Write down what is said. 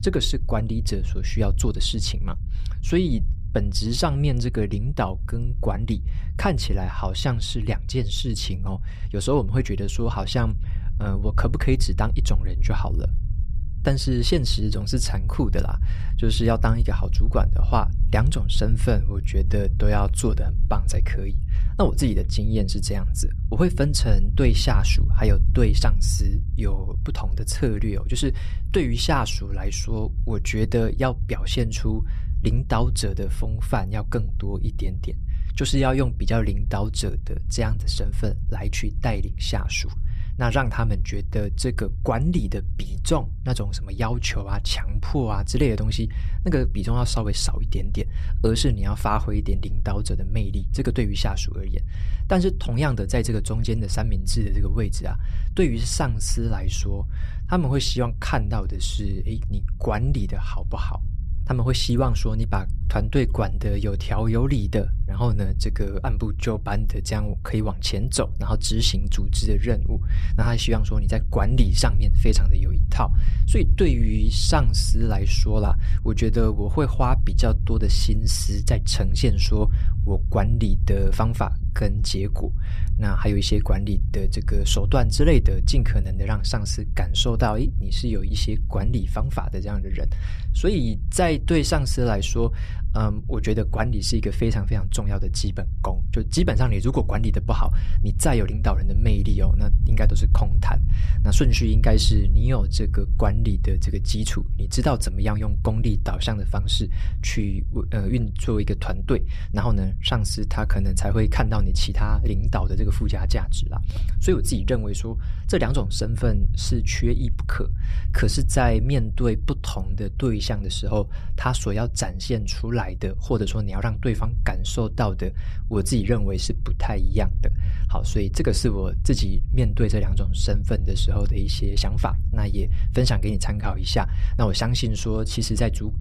这个是管理者所需要做的事情嘛。所以，本质上面这个领导跟管理看起来好像是两件事情哦。有时候我们会觉得说，好像，嗯、呃，我可不可以只当一种人就好了？但是现实总是残酷的啦，就是要当一个好主管的话，两种身份我觉得都要做的很棒才可以。那我自己的经验是这样子，我会分成对下属还有对上司有不同的策略哦、喔。就是对于下属来说，我觉得要表现出。领导者的风范要更多一点点，就是要用比较领导者的这样的身份来去带领下属，那让他们觉得这个管理的比重，那种什么要求啊、强迫啊之类的东西，那个比重要稍微少一点点，而是你要发挥一点领导者的魅力，这个对于下属而言。但是同样的，在这个中间的三明治的这个位置啊，对于上司来说，他们会希望看到的是：诶，你管理的好不好？他们会希望说你把团队管得有条有理的，然后呢，这个按部就班的，这样可以往前走，然后执行组织的任务。那他希望说你在管理上面非常的有一套，所以对于上司来说啦，我觉得我会花比较多的心思在呈现说。我管理的方法跟结果，那还有一些管理的这个手段之类的，尽可能的让上司感受到，诶，你是有一些管理方法的这样的人。所以在对上司来说，嗯，我觉得管理是一个非常非常重要的基本功。就基本上你如果管理的不好，你再有领导人的魅力哦，那应该都是空谈。那顺序应该是你有这个管理的这个基础，你知道怎么样用功力导向的方式去呃运作一个团队，然后呢？上司他可能才会看到你其他领导的这个附加价值啦，所以我自己认为说这两种身份是缺一不可。可是，在面对不同的对象的时候，他所要展现出来的，或者说你要让对方感受到的，我自己认为是不太一样的。好，所以这个是我自己面对这两种身份的时候的一些想法，那也分享给你参考一下。那我相信说，其实，在主